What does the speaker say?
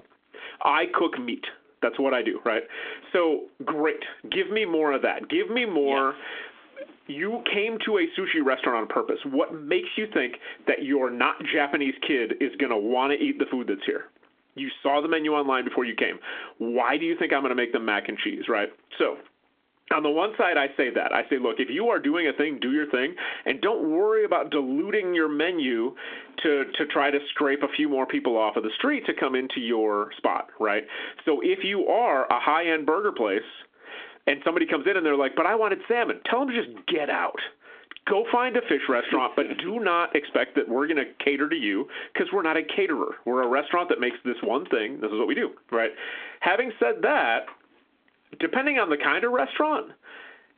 I cook meat. That's what I do, right? So, great. Give me more of that. Give me more. Yeah. You came to a sushi restaurant on purpose. What makes you think that your not Japanese kid is gonna wanna eat the food that's here? You saw the menu online before you came. Why do you think I'm gonna make them mac and cheese, right? So, on the one side, I say that. I say, look, if you are doing a thing, do your thing, and don't worry about diluting your menu to, to try to scrape a few more people off of the street to come into your spot, right? So if you are a high end burger place and somebody comes in and they're like, but I wanted salmon, tell them to just get out. Go find a fish restaurant, but do not expect that we're going to cater to you because we're not a caterer. We're a restaurant that makes this one thing. This is what we do, right? Having said that, Depending on the kind of restaurant,